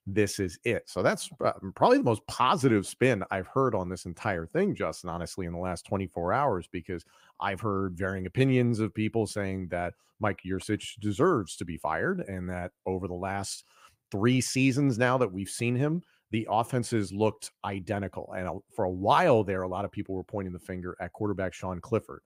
This is it. So that's probably the most positive spin I've heard on this entire thing, Justin. Honestly, in the last twenty four hours, because I've heard varying opinions of people saying that Mike Yursich deserves to be fired, and that over the last three seasons now that we've seen him. The offenses looked identical, and for a while there, a lot of people were pointing the finger at quarterback Sean Clifford,